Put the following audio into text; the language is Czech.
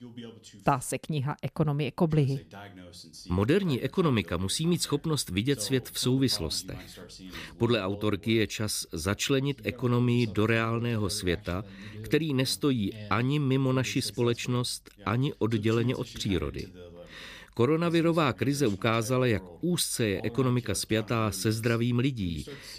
tá se kniha Ekonomie Koblihy. Moderní ekonomika musí mít schopnost vidět svět v souvislostech. Podle autorky je čas začlenit ekonomii do reálného světa, který nestojí ani mimo naši společnost, ani odděleně od přírody. Koronavirová krize ukázala, jak úzce je ekonomika zpětá se zdravím lidí,